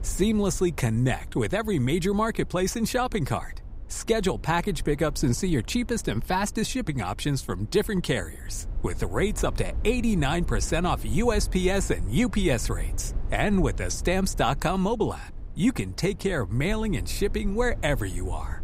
seamlessly connect with every major marketplace and shopping cart. Schedule package pickups and see your cheapest and fastest shipping options from different carriers. With rates up to 89% off USPS and UPS rates. And with the Stamps.com mobile app, you can take care of mailing and shipping wherever you are.